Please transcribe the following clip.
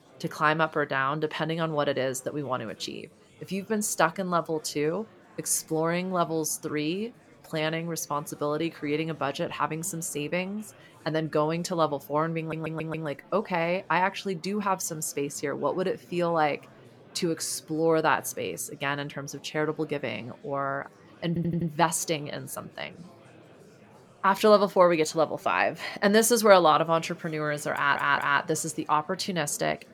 to climb up or down depending on what it is that we want to achieve if you've been stuck in level 2 exploring levels 3 planning responsibility creating a budget having some savings and then going to level 4 and being like okay i actually do have some space here what would it feel like to explore that space again in terms of charitable giving or investing in something after level four we get to level five and this is where a lot of entrepreneurs are at this is the opportunistic